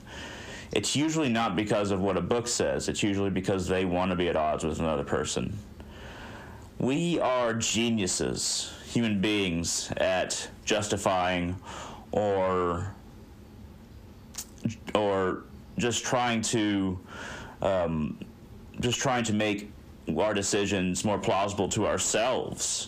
it's usually not because of what a book says it's usually because they want to be at odds with another person. We are geniuses, human beings, at justifying or or just trying, to, um, just trying to make our decisions more plausible to ourselves,